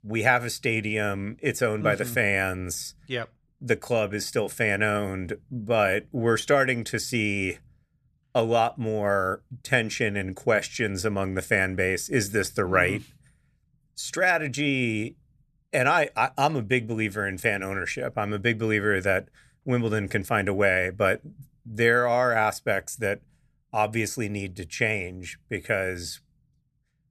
We have a stadium, it's owned mm-hmm. by the fans. Yep. The club is still fan-owned, but we're starting to see a lot more tension and questions among the fan base. Is this the mm-hmm. right strategy? And I, I, I'm a big believer in fan ownership. I'm a big believer that Wimbledon can find a way, but there are aspects that obviously need to change because,